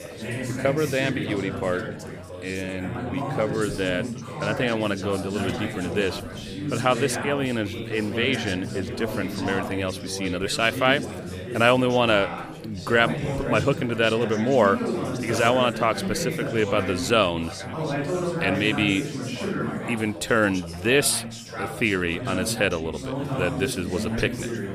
we cover the ambiguity part and we cover that and I think I want to go into a little bit deeper into this but how this alien is, invasion is different from everything else we see in other sci-fi and I only want to grab put my hook into that a little bit more because I want to talk specifically about the zone and maybe even turn this a theory on his head a little bit that this is was a picnic,